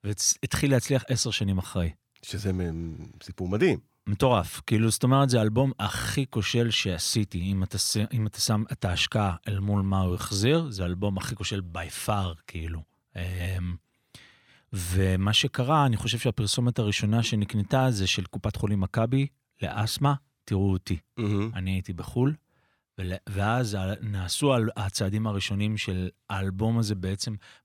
והתחיל להצליח עשר שנים אחרי. שזה סיפור מדהים. מטורף, כאילו זאת אומרת זה האלבום הכי כושל שעשיתי, אם אתה, אם אתה שם את ההשקעה אל מול מה הוא החזיר, זה האלבום הכי כושל by far, כאילו. ומה שקרה, אני חושב שהפרסומת הראשונה שנקנתה זה של קופת חולים מכבי, לאסמה, תראו אותי, אני הייתי בחול, ול... ואז נעשו על הצעדים הראשונים של האלבום הזה בעצם